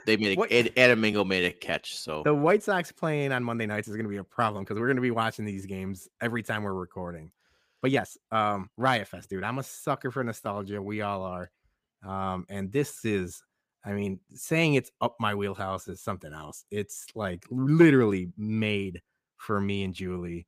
made it, Adam Mingo made a catch. So the White Sox playing on Monday nights is going to be a problem because we're going to be watching these games every time we're recording. But yes, um, Riot Fest, dude, I'm a sucker for nostalgia. We all are. um And this is, I mean, saying it's up my wheelhouse is something else. It's like literally made for me and Julie.